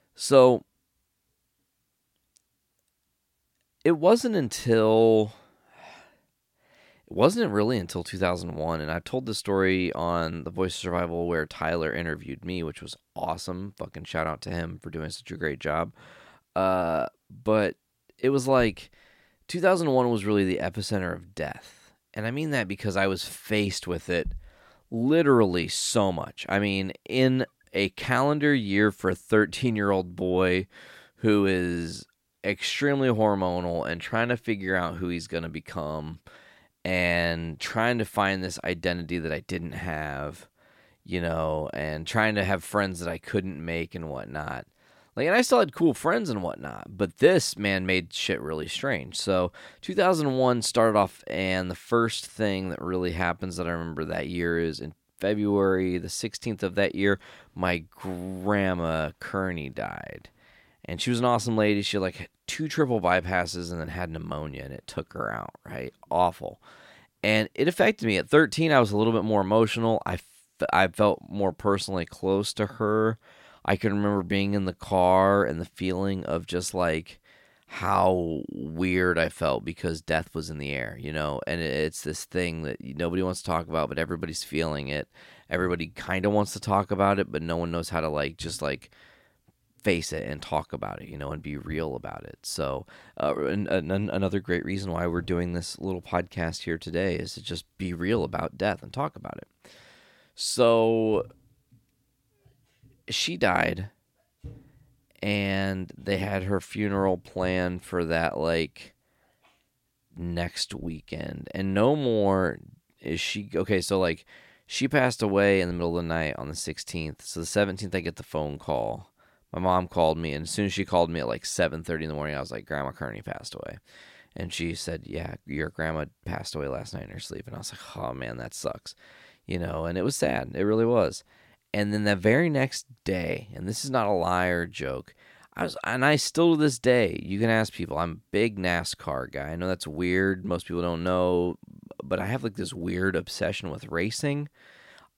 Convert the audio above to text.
so it wasn't until it wasn't really until 2001 and i told the story on the voice of survival where tyler interviewed me which was awesome fucking shout out to him for doing such a great job uh, but it was like 2001 was really the epicenter of death and i mean that because i was faced with it literally so much i mean in a calendar year for a 13 year old boy who is extremely hormonal and trying to figure out who he's going to become and trying to find this identity that I didn't have, you know, and trying to have friends that I couldn't make and whatnot. Like, and I still had cool friends and whatnot, but this man made shit really strange. So 2001 started off, and the first thing that really happens that I remember that year is in. February the 16th of that year my grandma Kearney died and she was an awesome lady she like had two triple bypasses and then had pneumonia and it took her out right awful and it affected me at 13 I was a little bit more emotional I, f- I felt more personally close to her I can remember being in the car and the feeling of just like how weird i felt because death was in the air you know and it's this thing that nobody wants to talk about but everybody's feeling it everybody kind of wants to talk about it but no one knows how to like just like face it and talk about it you know and be real about it so uh, and, and, and another great reason why we're doing this little podcast here today is to just be real about death and talk about it so she died and they had her funeral planned for that like next weekend and no more is she okay so like she passed away in the middle of the night on the 16th so the 17th i get the phone call my mom called me and as soon as she called me at like 7:30 in the morning i was like grandma kearney passed away and she said yeah your grandma passed away last night in her sleep and i was like oh man that sucks you know and it was sad it really was and then the very next day and this is not a liar joke i was and i still to this day you can ask people i'm a big nascar guy i know that's weird most people don't know but i have like this weird obsession with racing